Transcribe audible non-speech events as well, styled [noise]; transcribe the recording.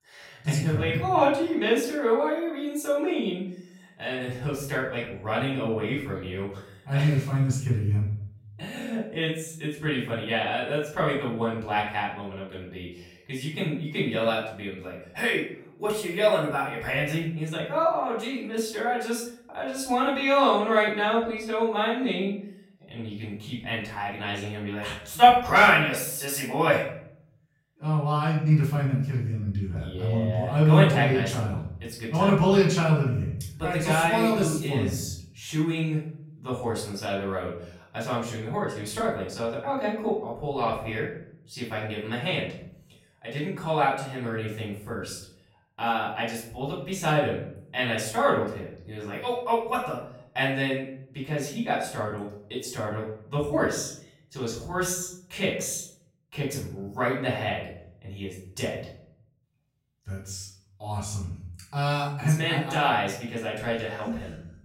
is and he he'll crying? be like oh gee mister why are you being so mean and then he'll start like running away from you i need [laughs] to find this kid again it's it's pretty funny yeah that's probably the one black hat moment i'm gonna be because you can you can yell out to and be him like hey what you yelling about, you pansy? He's like, "Oh, gee, Mister, I just, I just want to be alone right now. Please don't mind me." And you can keep antagonizing him, and be like, "Stop crying, you sissy boy." Oh well, I need to find that kid again and do that. Yeah, I wanna bu- I go wanna antagonize bully a child. Him. It's a good time. I want to bully a child in a game. But All the, right, the it's a guy who this is, is shoeing the horse on the side of the road—I saw him shoeing the horse. He was struggling, so I was like, "Okay, cool. I'll pull off here. See if I can give him a hand." I didn't call out to him or anything first. Uh, I just pulled up beside him, and I startled him. He was like, "Oh, oh, what the!" And then, because he got startled, it startled the horse. So his horse kicks, kicks him right in the head, and he is dead. That's awesome. Uh, this man I, dies I, because I tried to help him.